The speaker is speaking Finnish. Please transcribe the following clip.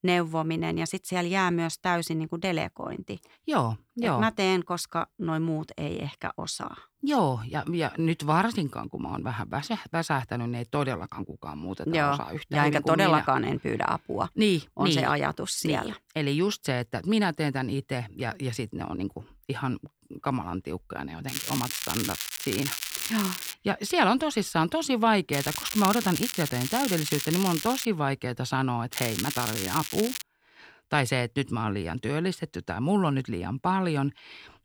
neuvominen ja sitten siellä jää myös täysin niin kuin delegointi. Joo. Et joo. mä teen, koska noin muut ei ehkä osaa. Joo, ja, ja nyt varsinkaan, kun mä oon vähän väsähtänyt, niin ei todellakaan kukaan muuta osaa yhtään. Ja eikä niin todellakaan minä. en pyydä apua, Niin, on niin, se ajatus siellä. Niin, eli just se, että minä teen tämän itse ja, ja sitten ne on niin kuin ihan kamalan tiukkaa ne jotenkin omat standardit siinä. Joo. Ja siellä on tosissaan tosi vaikeaa, koska mä odotan itseltäni täydellisyyttä, niin mulla on tosi vaikeaa sanoa, että hei, mä tarvitsen apua. Tai se, että nyt mä oon liian työllistetty tai mulla on nyt liian paljon.